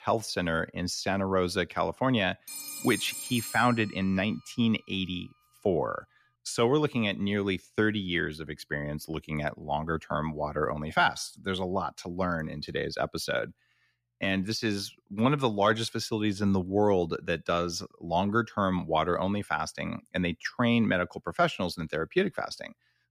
Health Center in Santa Rosa, California, which he founded in 1984. So we're looking at nearly 30 years of experience looking at longer-term water-only fast. There's a lot to learn in today's episode. And this is one of the largest facilities in the world that does longer term water only fasting, and they train medical professionals in therapeutic fasting.